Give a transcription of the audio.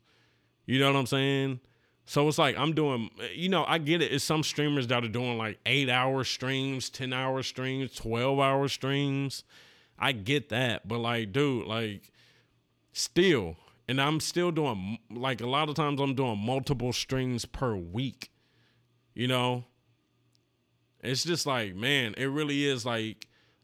you know what i'm saying so it's like i'm doing you know i get it it's some streamers that are doing like eight hour streams ten hour streams twelve hour streams i get that but like dude like still and I'm still doing, like, a lot of times I'm doing multiple strings per week. You know? It's just like, man, it really is. Like,